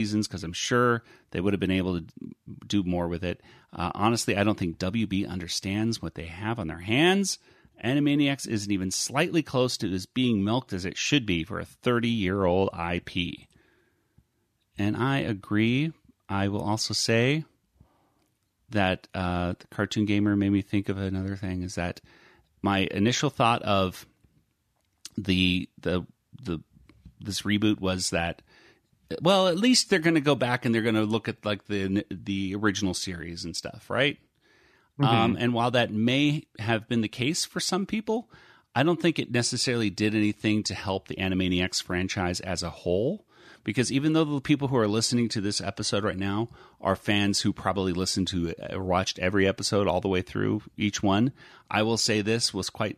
cuz i'm sure they would have been able to do more with it uh, honestly i don't think wb understands what they have on their hands Animaniacs isn't even slightly close to as being milked as it should be for a thirty-year-old IP, and I agree. I will also say that uh, the cartoon gamer made me think of another thing: is that my initial thought of the, the, the this reboot was that well, at least they're going to go back and they're going to look at like the the original series and stuff, right? Mm-hmm. Um, and while that may have been the case for some people, I don't think it necessarily did anything to help the Animaniacs franchise as a whole. Because even though the people who are listening to this episode right now are fans who probably listened to or watched every episode all the way through each one, I will say this was